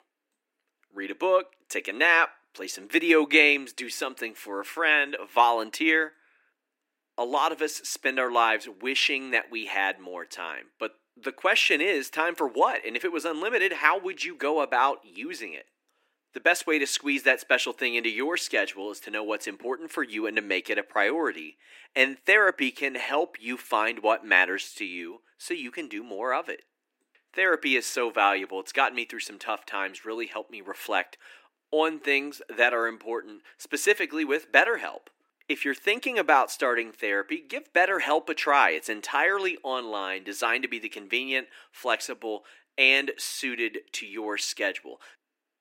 read a book take a nap. Play some video games, do something for a friend, volunteer. A lot of us spend our lives wishing that we had more time. But the question is time for what? And if it was unlimited, how would you go about using it? The best way to squeeze that special thing into your schedule is to know what's important for you and to make it a priority. And therapy can help you find what matters to you so you can do more of it. Therapy is so valuable. It's gotten me through some tough times, really helped me reflect on things that are important specifically with betterhelp if you're thinking about starting therapy give betterhelp a try it's entirely online designed to be the convenient flexible and suited to your schedule